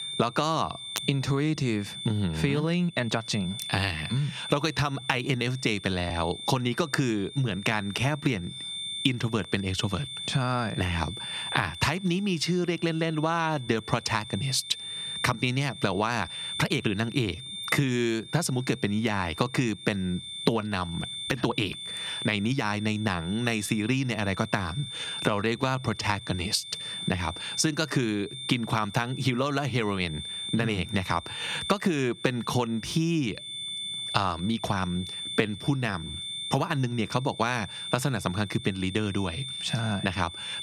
แล้วก็ Intuitive mm-hmm. feeling and judging uh, mm-hmm. เราเคยทำ INFJ ไปแล้วคนนี้ก็คือเหมือนกันแค่เปลี่ยน Introvert เป็น Extrovert ใช่นะครับอะทายนี้มีชื่อเรียกเล่นๆว่า The protagonist คำนี้เนี่ยแปลว่าพระเอกหรือนางเอกคือถ้าสมมติเกิดเป็นนิยายก็คือเป็นตัวนำ เป็นตัวเอกในนิยายในหนังในซีรีส์ในอะไรก็ตามเราเรียกว่า protagonist นะครับซึ่งก็คือกินความทั้งฮีโร่และเฮโรอีนนั่นเองเนะครับ mm-hmm. ก็คือเป็นคนที่มีความเป็นผู้นำเพราะว่าอันนึงเนี่ยเขาบอกว่าลักษณะสำคัญคือเป็นลีดเดอร์ด้วยนะครับ